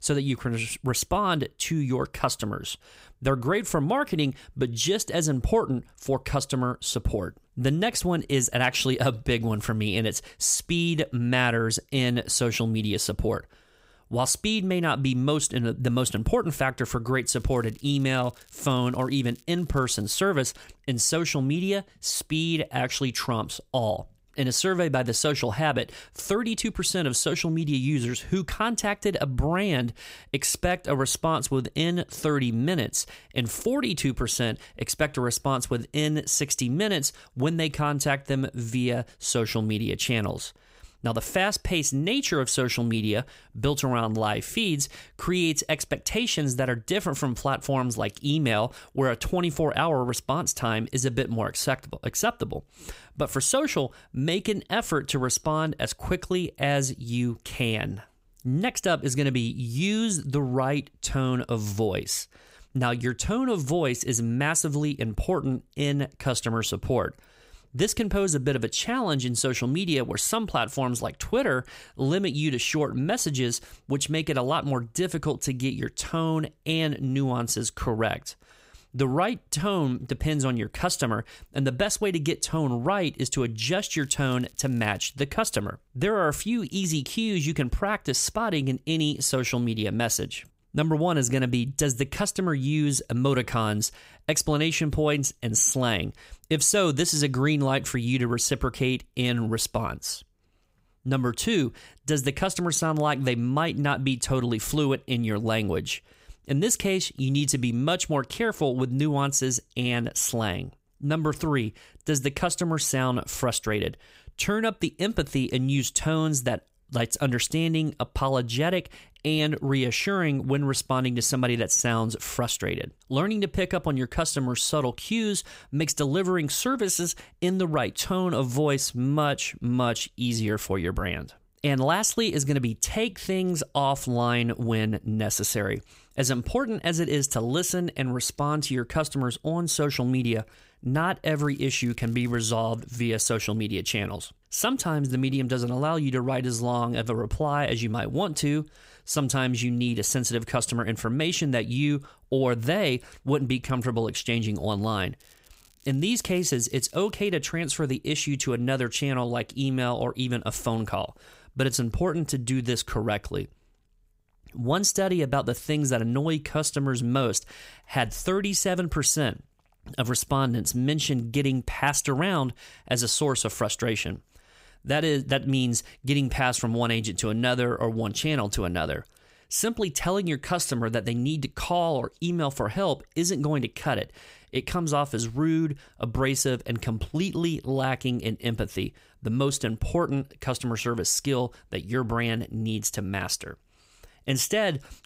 so that you can respond to your customers. They're great for marketing, but just as important for customer support. The next one is actually a big one for me, and it's speed matters in social media support while speed may not be most the most important factor for great support at email phone or even in-person service in social media speed actually trumps all in a survey by the social habit 32% of social media users who contacted a brand expect a response within 30 minutes and 42% expect a response within 60 minutes when they contact them via social media channels now, the fast paced nature of social media built around live feeds creates expectations that are different from platforms like email, where a 24 hour response time is a bit more acceptable. But for social, make an effort to respond as quickly as you can. Next up is going to be use the right tone of voice. Now, your tone of voice is massively important in customer support. This can pose a bit of a challenge in social media where some platforms like Twitter limit you to short messages, which make it a lot more difficult to get your tone and nuances correct. The right tone depends on your customer, and the best way to get tone right is to adjust your tone to match the customer. There are a few easy cues you can practice spotting in any social media message number one is going to be does the customer use emoticons explanation points and slang if so this is a green light for you to reciprocate in response number two does the customer sound like they might not be totally fluent in your language in this case you need to be much more careful with nuances and slang number three does the customer sound frustrated turn up the empathy and use tones that that's understanding apologetic And reassuring when responding to somebody that sounds frustrated. Learning to pick up on your customer's subtle cues makes delivering services in the right tone of voice much, much easier for your brand. And lastly, is gonna be take things offline when necessary. As important as it is to listen and respond to your customers on social media, not every issue can be resolved via social media channels. Sometimes the medium doesn't allow you to write as long of a reply as you might want to. Sometimes you need a sensitive customer information that you or they wouldn't be comfortable exchanging online. In these cases, it's okay to transfer the issue to another channel like email or even a phone call, but it's important to do this correctly. One study about the things that annoy customers most had 37% of respondents mention getting passed around as a source of frustration. That, is, that means getting passed from one agent to another or one channel to another. Simply telling your customer that they need to call or email for help isn't going to cut it. It comes off as rude, abrasive, and completely lacking in empathy, the most important customer service skill that your brand needs to master. Instead,